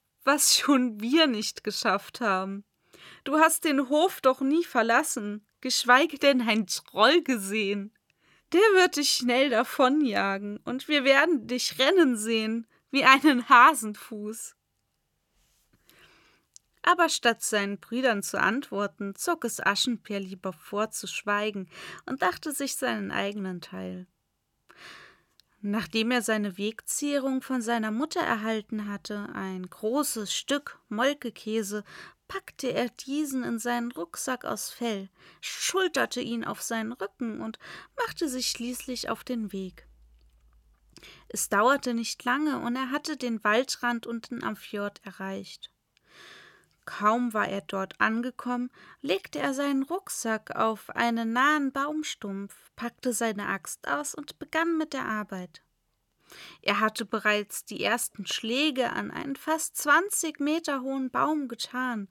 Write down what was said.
was schon wir nicht geschafft haben? Du hast den Hof doch nie verlassen, geschweige denn ein Troll gesehen. Der wird dich schnell davonjagen, und wir werden dich rennen sehen wie einen Hasenfuß. Aber statt seinen Brüdern zu antworten, zog es Aschenpeer lieber vor zu schweigen und dachte sich seinen eigenen Teil. Nachdem er seine Wegzierung von seiner Mutter erhalten hatte, ein großes Stück Molkekäse, packte er diesen in seinen Rucksack aus Fell, schulterte ihn auf seinen Rücken und machte sich schließlich auf den Weg. Es dauerte nicht lange und er hatte den Waldrand unten am Fjord erreicht. Kaum war er dort angekommen, legte er seinen Rucksack auf einen nahen Baumstumpf, packte seine Axt aus und begann mit der Arbeit. Er hatte bereits die ersten Schläge an einen fast zwanzig Meter hohen Baum getan,